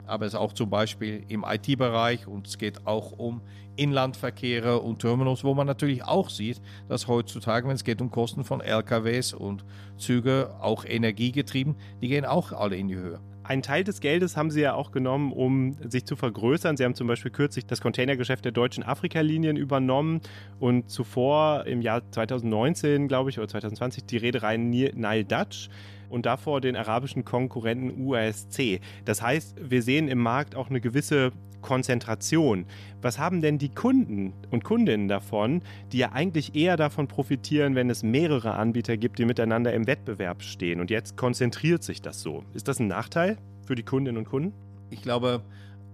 aber es ist auch zum Beispiel im IT-Bereich und es geht auch um Inlandverkehre und Terminals, wo man natürlich auch sieht, dass heutzutage, wenn es geht um Kosten von Lkws und Zügen, auch energiegetrieben, die gehen auch alle in die Höhe. Ein Teil des Geldes haben sie ja auch genommen, um sich zu vergrößern. Sie haben zum Beispiel kürzlich das Containergeschäft der deutschen Afrika-Linien übernommen und zuvor im Jahr 2019, glaube ich, oder 2020 die Reedereien Nile Dutch und davor den arabischen Konkurrenten USC. Das heißt, wir sehen im Markt auch eine gewisse Konzentration. Was haben denn die Kunden und Kundinnen davon, die ja eigentlich eher davon profitieren, wenn es mehrere Anbieter gibt, die miteinander im Wettbewerb stehen. Und jetzt konzentriert sich das so. Ist das ein Nachteil für die Kundinnen und Kunden? Ich glaube,